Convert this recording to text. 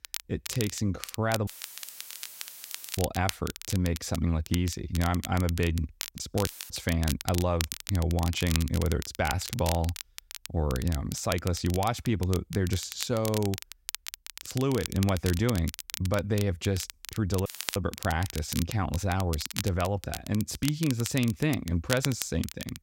it takes incredible effort to make something look easy you know i'm, I'm a big sports fan i love you know watching you know, whether it's basketball or you know I'm a cyclist you watch people who they're just so fluid in what they're doing but they have just through deliberate practice and countless hours developed that and speaking is the same thing and presence is the same thing